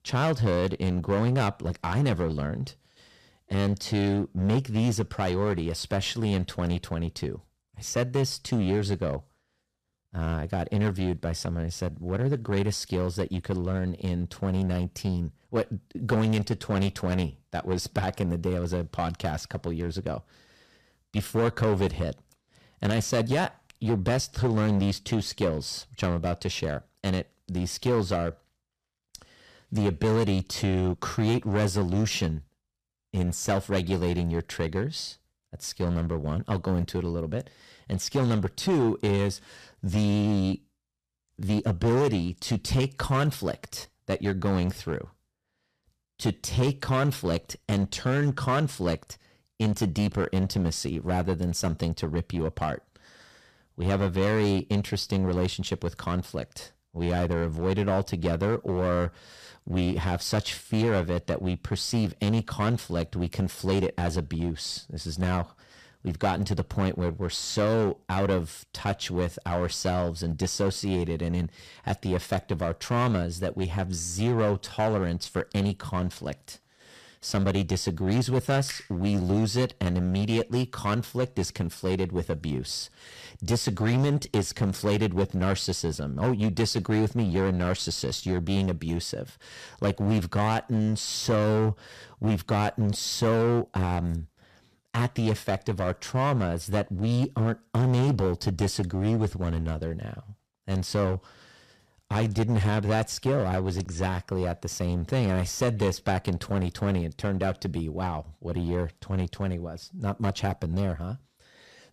childhood, in growing up, like I never learned, and to make these a priority, especially in twenty twenty two. I said this two years ago. Uh, I got interviewed by someone. I said, "What are the greatest skills that you could learn in 2019? What going into 2020?" That was back in the day. It was a podcast a couple of years ago, before COVID hit. And I said, "Yeah, you're best to learn these two skills, which I'm about to share. And it these skills are the ability to create resolution in self-regulating your triggers." that's skill number one i'll go into it a little bit and skill number two is the the ability to take conflict that you're going through to take conflict and turn conflict into deeper intimacy rather than something to rip you apart we have a very interesting relationship with conflict we either avoid it altogether or we have such fear of it that we perceive any conflict, we conflate it as abuse. This is now, we've gotten to the point where we're so out of touch with ourselves and dissociated and in, at the effect of our traumas that we have zero tolerance for any conflict. Somebody disagrees with us, we lose it, and immediately conflict is conflated with abuse. Disagreement is conflated with narcissism. Oh, you disagree with me? You're a narcissist. You're being abusive. Like we've gotten so, we've gotten so um, at the effect of our traumas that we aren't unable to disagree with one another now. And so, I didn't have that skill. I was exactly at the same thing. And I said this back in twenty twenty. It turned out to be, wow, what a year twenty twenty was. Not much happened there, huh?